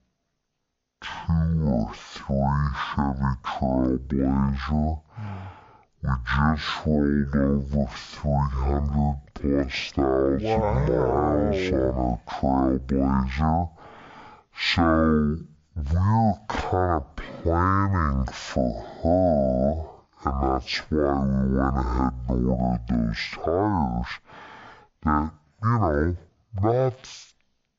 two or three Chevy trailblazer. Mm. We just rolled over 300 plus thousand wow. miles on our trailblazer. So we're kind of planning for her. And that's why we went ahead and ordered those tires that, you know, not